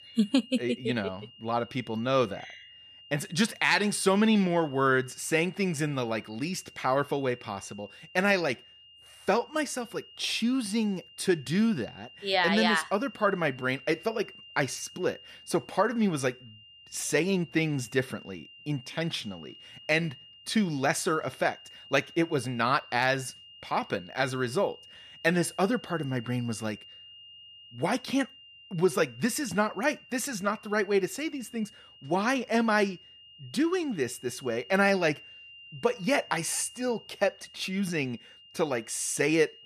uh, you know, a lot of people know that. And so just adding so many more words, saying things in the like least powerful way possible, and I like felt myself like choosing to do that. Yeah. And then yeah. this other part of my brain, it felt like I split. So part of me was like saying things differently intentionally and to lesser effect like it was not as poppin as a result and this other part of my brain was like why can't was like this is not right this is not the right way to say these things why am i doing this this way and i like but yet i still kept choosing to like say it